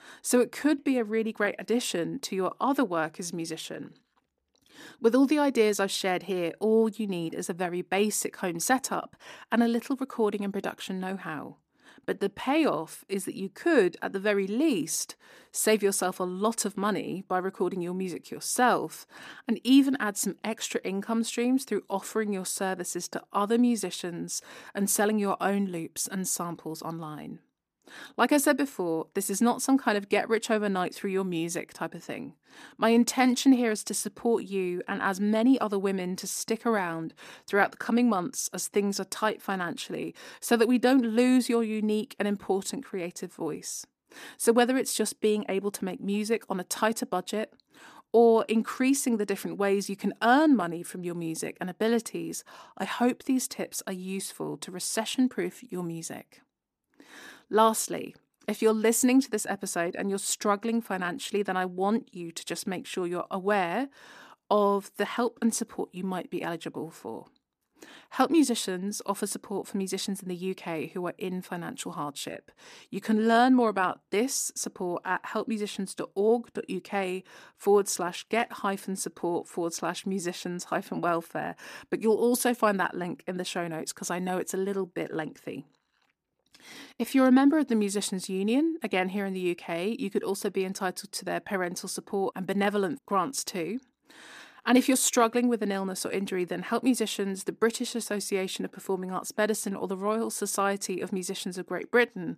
So it could be a really great addition to your other work as a musician. With all the ideas I've shared here, all you need is a very basic home setup and a little recording and production know how. But the payoff is that you could, at the very least, save yourself a lot of money by recording your music yourself and even add some extra income streams through offering your services to other musicians and selling your own loops and samples online. Like I said before, this is not some kind of get rich overnight through your music type of thing. My intention here is to support you and as many other women to stick around throughout the coming months as things are tight financially so that we don't lose your unique and important creative voice. So, whether it's just being able to make music on a tighter budget or increasing the different ways you can earn money from your music and abilities, I hope these tips are useful to recession proof your music. Lastly, if you're listening to this episode and you're struggling financially, then I want you to just make sure you're aware of the help and support you might be eligible for. Help Musicians offer support for musicians in the UK who are in financial hardship. You can learn more about this support at helpmusicians.org.uk forward slash get hyphen support forward slash musicians hyphen welfare. But you'll also find that link in the show notes because I know it's a little bit lengthy. If you're a member of the Musicians' Union, again here in the UK, you could also be entitled to their parental support and benevolent grants too. And if you're struggling with an illness or injury, then Help Musicians, the British Association of Performing Arts Medicine, or the Royal Society of Musicians of Great Britain